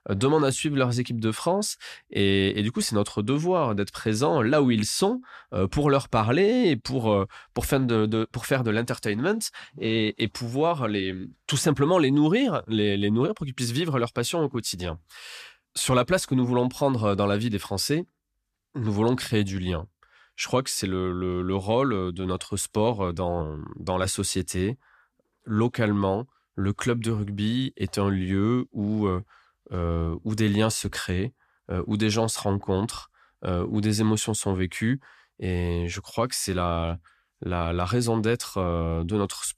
demandent à suivre leurs équipes de France et, et du coup c'est notre devoir d'être présents là où ils sont pour leur parler et pour, pour, faire, de, de, pour faire de l'entertainment et, et pouvoir les, tout simplement les nourrir, les, les nourrir pour qu'ils puissent vivre leur passion au quotidien. Sur la place que nous voulons prendre dans la vie des Français, nous voulons créer du lien. Je crois que c'est le, le, le rôle de notre sport dans, dans la société. Localement, le club de rugby est un lieu où, euh, où des liens se créent, où des gens se rencontrent, où des émotions sont vécues. Et je crois que c'est la, la, la raison d'être de notre